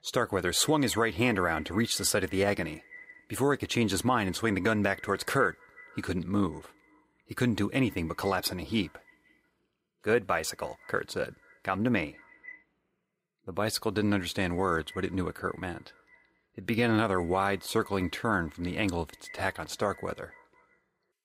Starkweather swung his right hand around to reach the site of the agony. Before he could change his mind and swing the gun back towards Kurt, he couldn't move. He couldn't do anything but collapse in a heap. Good bicycle, Kurt said. Come to me. The bicycle didn't understand words, but it knew what Kurt meant. It began another wide, circling turn from the angle of its attack on Starkweather.